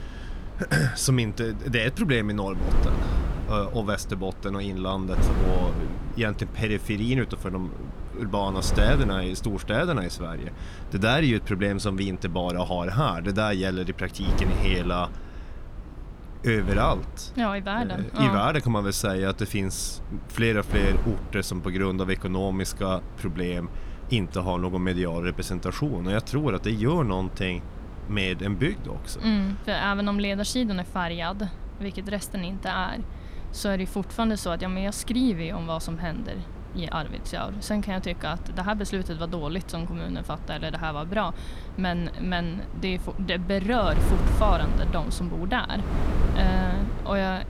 Som inte det är ett problem i Norrbotten och Västerbotten och inlandet och egentligen periferin utanför de urbana städerna i storstäderna i Sverige. Det där är ju ett problem som vi inte bara har här. Det där gäller i praktiken i hela överallt ja, i världen, eh, ja. I världen kan man väl säga, att det finns flera, och fler orter, som på grund av ekonomiska problem inte har någon medial representation. Och jag tror att det gör någonting med en byggd också. Mm, för även om ledarsidan är färgad, vilket resten inte är, så är det fortfarande så att, ja, men jag skriver om vad som händer i Arvidsjaur. Sen kan jag tycka att det här beslutet var dåligt, som kommunen fattade, eller det här var bra. Men, men det, det berör fortfarande de som bor där. Uh, och ja,